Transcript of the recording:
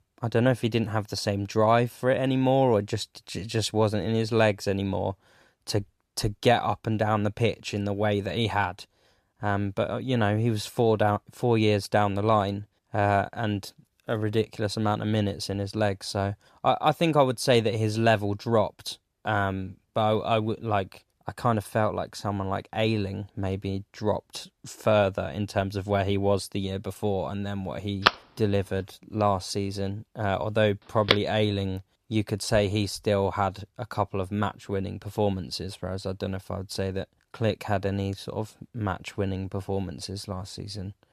I don't know if he didn't have the same drive for it anymore, or just it just wasn't in his legs anymore, to to get up and down the pitch in the way that he had. Um, but you know he was four down, four years down the line, uh, and a ridiculous amount of minutes in his legs. So I I think I would say that his level dropped. Um. But I, I would like I kind of felt like someone like Ailing maybe dropped further in terms of where he was the year before and then what he delivered last season. Uh, although probably Ailing you could say he still had a couple of match winning performances, whereas I don't know if I'd say that Click had any sort of match winning performances last season.